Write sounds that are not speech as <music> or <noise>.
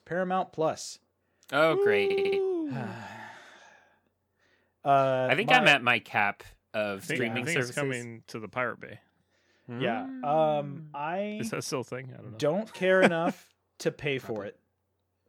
Paramount Plus. Oh, great! <sighs> uh, I think my, I'm at my cap of I think, streaming I think services it's coming to the Pirate Bay. Mm. Yeah, um, I is that still a thing? I don't know. don't care enough <laughs> to pay for